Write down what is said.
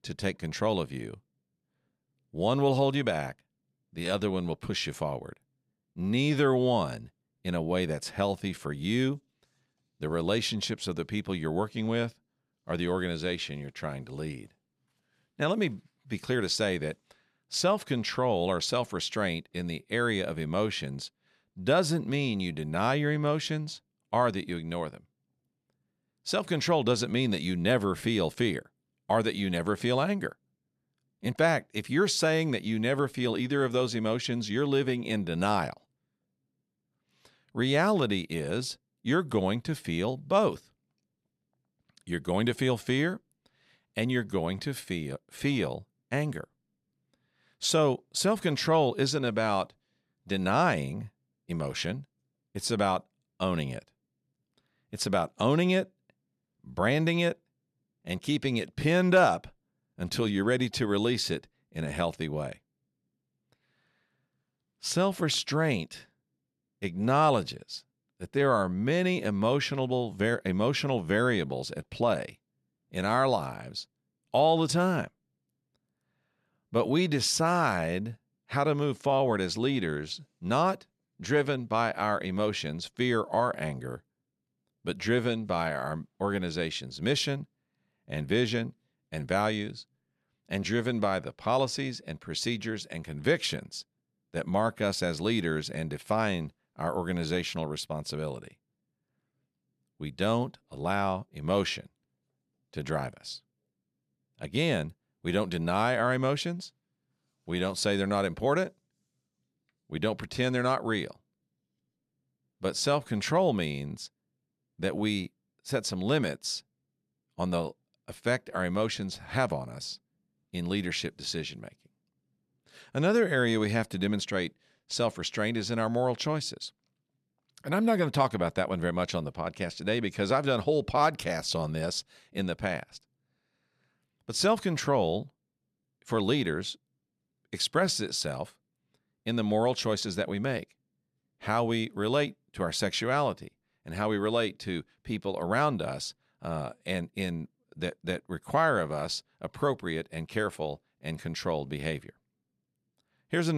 to take control of you, one will hold you back, the other one will push you forward. Neither one in a way that's healthy for you, the relationships of the people you're working with, or the organization you're trying to lead. Now, let me be clear to say that self control or self restraint in the area of emotions doesn't mean you deny your emotions or that you ignore them. Self control doesn't mean that you never feel fear or that you never feel anger. In fact, if you're saying that you never feel either of those emotions, you're living in denial. Reality is you're going to feel both. You're going to feel fear and you're going to feel, feel anger. So self control isn't about denying emotion, it's about owning it. It's about owning it, branding it, and keeping it pinned up until you're ready to release it in a healthy way. Self restraint acknowledges that there are many emotional var, emotional variables at play in our lives all the time but we decide how to move forward as leaders not driven by our emotions fear or anger but driven by our organization's mission and vision and values and driven by the policies and procedures and convictions that mark us as leaders and define our organizational responsibility. We don't allow emotion to drive us. Again, we don't deny our emotions. We don't say they're not important. We don't pretend they're not real. But self control means that we set some limits on the effect our emotions have on us in leadership decision making. Another area we have to demonstrate self-restraint is in our moral choices and i'm not going to talk about that one very much on the podcast today because i've done whole podcasts on this in the past but self-control for leaders expresses itself in the moral choices that we make how we relate to our sexuality and how we relate to people around us uh, and in that, that require of us appropriate and careful and controlled behavior here's